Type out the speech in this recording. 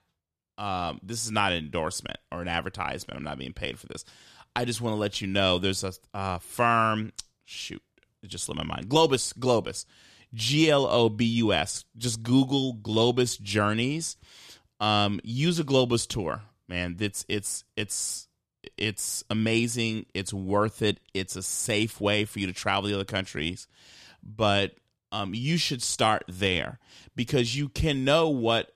um, this is not an endorsement or an advertisement i 'm not being paid for this. I just want to let you know there's a uh, firm shoot it just slipped my mind globus globus g l o b u s just google globus journeys um use a globus tour man this it's it's it's amazing it's worth it it's a safe way for you to travel the other countries but um you should start there because you can know what